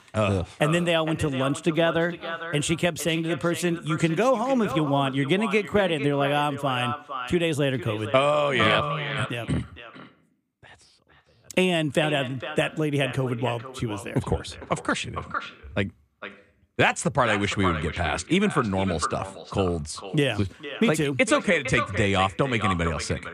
Ugh. Ugh. And then they all went to lunch together, Ugh. and she kept saying to the person, you can go home if you want. You're going to get credit. They're like, oh, I'm fine. Two days later, COVID. Oh, yeah. yeah man. Yeah. And found out that that lady had COVID while she was there. Of course, of course she did. Like that's the part I wish we would get past, even for normal stuff, colds. Yeah, blues. me like, too. It's okay to take the day off. Don't make anybody else sick.